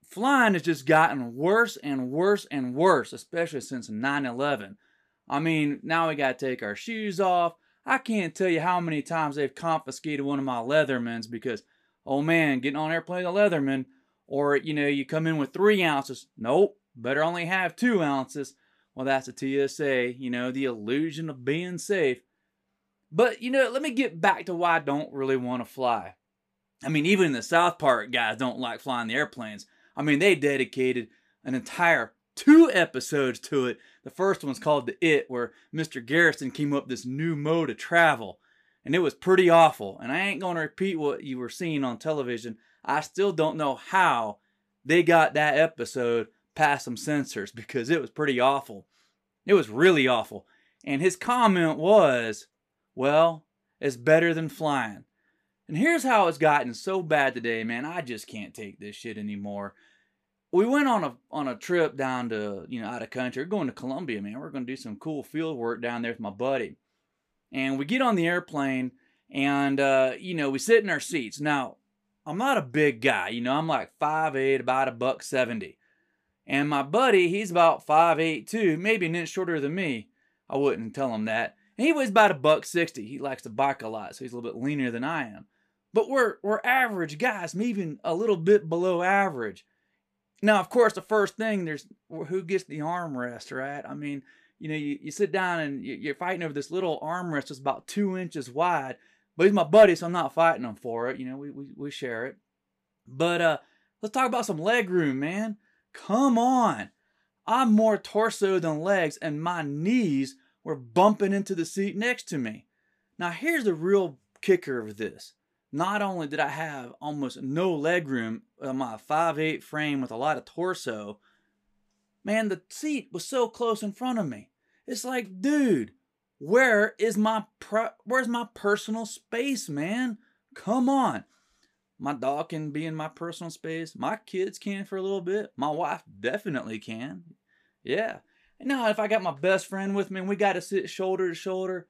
Flying has just gotten worse and worse and worse, especially since 9 11. I mean, now we got to take our shoes off. I can't tell you how many times they've confiscated one of my Leathermans because, oh man, getting on an airplane with a Leatherman, or you know, you come in with three ounces. Nope, better only have two ounces. Well, that's a TSA, you know, the illusion of being safe. But you know, let me get back to why I don't really want to fly. I mean, even in the South Park guys don't like flying the airplanes i mean they dedicated an entire two episodes to it the first one's called the it where mr garrison came up with this new mode of travel and it was pretty awful and i ain't going to repeat what you were seeing on television i still don't know how they got that episode past some censors because it was pretty awful it was really awful and his comment was well it's better than flying and here's how it's gotten so bad today, man. I just can't take this shit anymore. We went on a, on a trip down to, you know, out of country. We're going to Columbia, man. We're going to do some cool field work down there with my buddy. And we get on the airplane and, uh, you know, we sit in our seats. Now, I'm not a big guy, you know. I'm like 5'8", about a buck 70. And my buddy, he's about five eight two, Maybe an inch shorter than me. I wouldn't tell him that. And he weighs about a buck 60. He likes to bike a lot, so he's a little bit leaner than I am. But we're, we're average guys, maybe even a little bit below average. Now, of course, the first thing, there's who gets the armrest, right? I mean, you know, you, you sit down and you're fighting over this little armrest that's about two inches wide. But he's my buddy, so I'm not fighting him for it. You know, we, we, we share it. But uh, let's talk about some leg room, man. Come on. I'm more torso than legs, and my knees were bumping into the seat next to me. Now, here's the real kicker of this. Not only did I have almost no legroom on my 5'8" frame with a lot of torso. Man, the seat was so close in front of me. It's like, dude, where is my pro- where's my personal space, man? Come on. My dog can be in my personal space. My kids can for a little bit. My wife definitely can. Yeah. And now if I got my best friend with me, and we got to sit shoulder to shoulder.